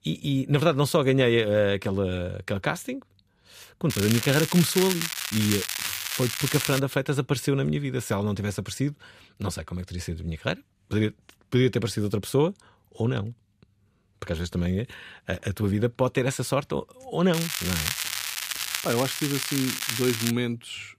e na verdade não só ganhei uh, aquele, uh, aquele casting, quando depois a minha carreira começou ali, e foi porque a Fernanda Freitas apareceu na minha vida. Se ela não tivesse aparecido, não sei como é que teria sido a minha carreira. Poderia podia ter aparecido outra pessoa ou não. Porque às vezes também a, a tua vida pode ter essa sorte ou, ou não, não é? Ah, eu acho que tive assim dois momentos.